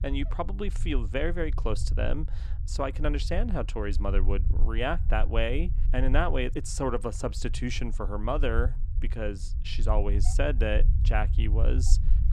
and you probably feel very very close to them so i can understand how tori's mother would react that way and in that way it's sort of a substitution for her mother because she's always said that jackie was